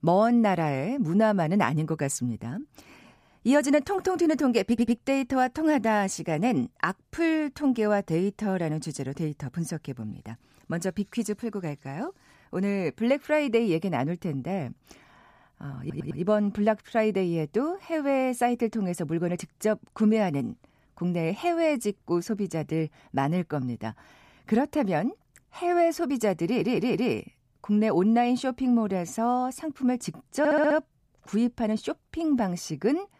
먼 나라의 문화만은 아닌 것 같습니다. 이어지는 통통 튀는 통계, 빅데이터와 통하다 시간엔 악플 통계와 데이터라는 주제로 데이터 분석해봅니다. 먼저 빅퀴즈 풀고 갈까요? 오늘 블랙 프라이데이 얘기 나눌 텐데, 이번 블랙 프라이데이에도 해외 사이트를 통해서 물건을 직접 구매하는 국내 해외 직구 소비자들 많을 겁니다. 그렇다면 해외 소비자들이 국내 온라인 쇼핑몰에서 상품을 직접 구입하는 쇼핑 방식은